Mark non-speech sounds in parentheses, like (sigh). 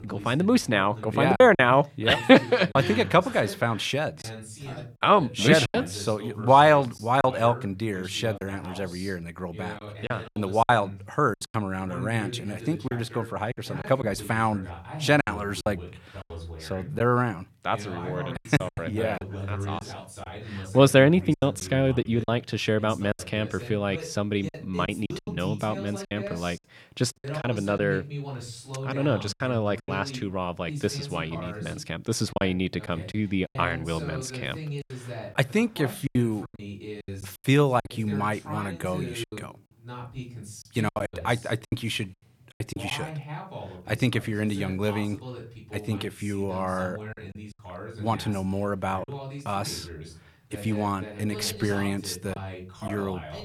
go find the moose now. Go find yeah. the bear now. Yeah, (laughs) well, I think a couple guys found sheds. Oh, um, sheds! So wild wild elk and deer shed their antlers every year, and they grow back. Yeah, and the wild herds come around our ranch, and I think we were just going for a hike or something. A couple guys found shed antlers, like so they're around. That's a reward in itself, right? (laughs) yeah, there. that's awesome. Well, is there anything else, Skyler, that you'd like to share about Men's Camp, or feel like somebody might need to know about Men's Camp, or like just kind of another—I don't know—just kind of like a last two raw of like this is why you need Men's Camp. This is why you need to come to the Iron Wheel Men's Camp. I think if you feel like you might want to go, you should go. You know, I—I I think you should. I think you should. I think if you're into Young Living, I think if you are want to know more about us. If you want an experience that you'll